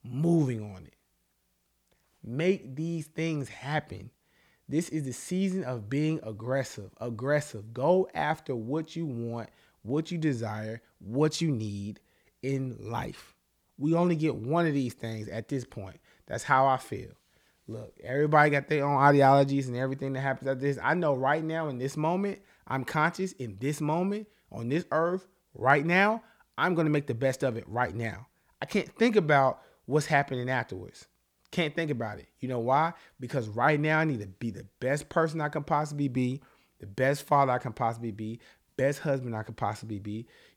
Moving on it. Make these things happen. This is the season of being aggressive. Aggressive. Go after what you want, what you desire, what you need in life we only get one of these things at this point that's how i feel look everybody got their own ideologies and everything that happens at this i know right now in this moment i'm conscious in this moment on this earth right now i'm going to make the best of it right now i can't think about what's happening afterwards can't think about it you know why because right now i need to be the best person i can possibly be the best father i can possibly be Best husband I could possibly be,